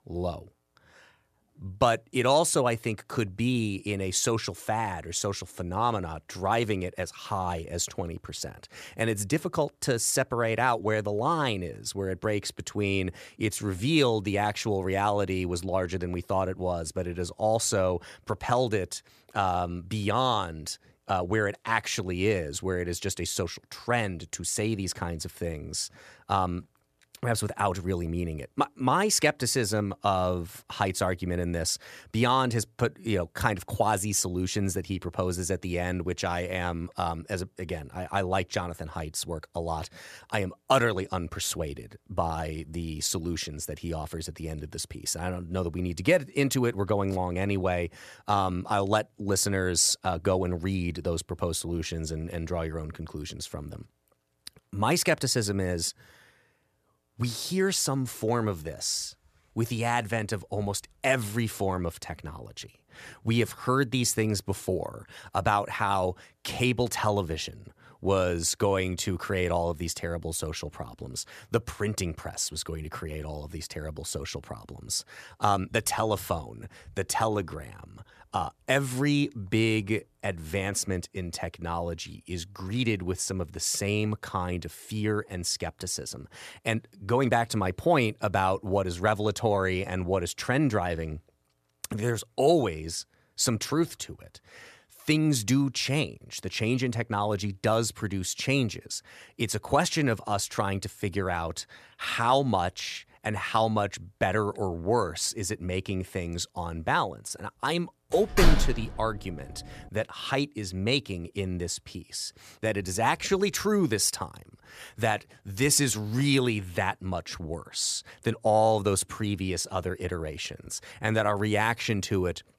low. But it also, I think, could be in a social fad or social phenomena driving it as high as 20%. And it's difficult to separate out where the line is, where it breaks between it's revealed the actual reality was larger than we thought it was, but it has also propelled it um, beyond uh, where it actually is, where it is just a social trend to say these kinds of things. Um, Perhaps without really meaning it, my, my skepticism of Haidt's argument in this, beyond his put you know kind of quasi solutions that he proposes at the end, which I am um, as a, again I, I like Jonathan Haidt's work a lot, I am utterly unpersuaded by the solutions that he offers at the end of this piece. I don't know that we need to get into it. We're going long anyway. Um, I'll let listeners uh, go and read those proposed solutions and and draw your own conclusions from them. My skepticism is. We hear some form of this with the advent of almost every form of technology. We have heard these things before about how cable television. Was going to create all of these terrible social problems. The printing press was going to create all of these terrible social problems. Um, the telephone, the telegram, uh, every big advancement in technology is greeted with some of the same kind of fear and skepticism. And going back to my point about what is revelatory and what is trend driving, there's always some truth to it. Things do change. The change in technology does produce changes. It's a question of us trying to figure out how much and how much better or worse is it making things on balance. And I'm open to the argument that Height is making in this piece that it is actually true this time that this is really that much worse than all of those previous other iterations and that our reaction to it.